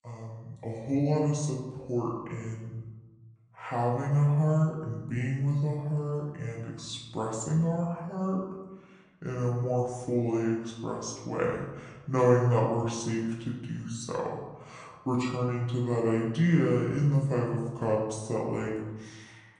um a whole lot of support in having a heart and being with a heart and expressing our heart in a more fully expressed way knowing that we're safe to do so returning to that idea in the five of cups that like